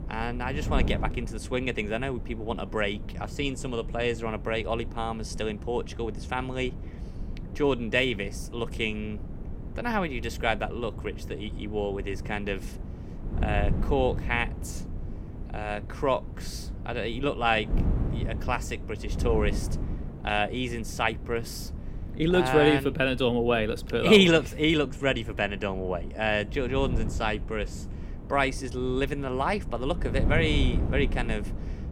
and i just want to get back into the swing of things i know people want a break i've seen some of the players are on a break ollie palmer's still in portugal with his family jordan davis looking I don't know how would you describe that look rich that he wore with his kind of uh, cork hat uh, Crocs. I don't. He look like a classic British tourist. Uh, he's in Cyprus. He looks um, ready for Benidorm away. Let's put. It he up. looks. He looks ready for Benidorm away. Uh, Jordan's in Cyprus. Bryce is living the life by the look of it. Very, very kind of